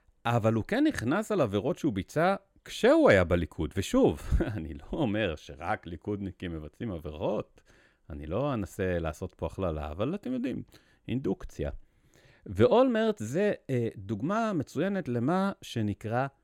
אבל הוא כן נכנס על עבירות שהוא ביצע כשהוא היה בליכוד. ושוב, אני לא אומר שרק ליכודניקים מבצעים עבירות, אני לא אנסה לעשות פה הכללה, אבל אתם יודעים, אינדוקציה. ואולמרט זה אה, דוגמה מצוינת למה שנקרא